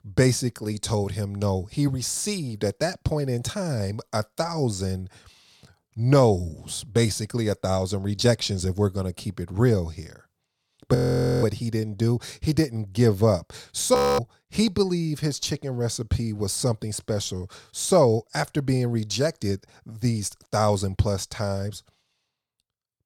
basically told him no. He received at that point in time, a thousand no's, basically, a thousand rejections, if we're going to keep it real here. But what he didn't do? He didn't give up. So he believed his chicken recipe was something special. So after being rejected these thousand plus times